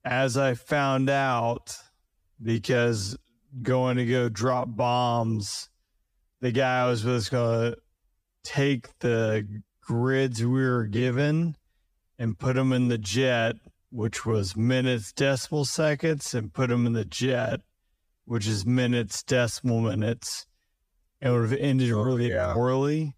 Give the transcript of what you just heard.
as I found out because going to go drop bombs the guy was supposed going to Take the grids we were given and put them in the jet, which was minutes decimal seconds, and put them in the jet, which is minutes decimal minutes, and would have ended oh, really yeah. poorly.